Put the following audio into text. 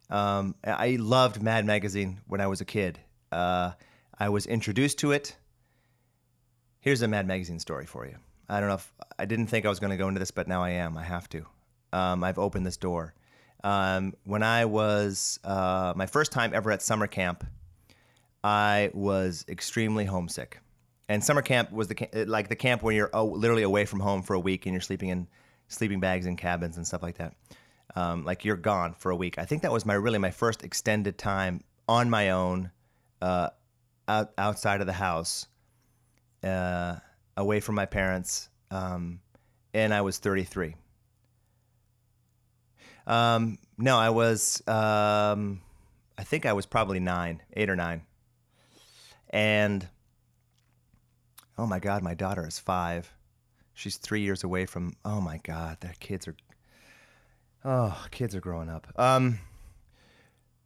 Um, I loved Mad Magazine when I was a kid. Uh, I was introduced to it. Here's a Mad Magazine story for you. I don't know if I didn't think I was going to go into this, but now I am. I have to. Um, I've opened this door. Um, when I was uh, my first time ever at summer camp, I was extremely homesick. And summer camp was the, like the camp where you're literally away from home for a week, and you're sleeping in sleeping bags and cabins and stuff like that. Um, like you're gone for a week. I think that was my really my first extended time on my own, uh, out, outside of the house, uh, away from my parents. Um, and I was 33. Um, no, I was um I think I was probably nine, eight or nine. And oh my god, my daughter is five. She's three years away from oh my god, their kids are oh, kids are growing up. Um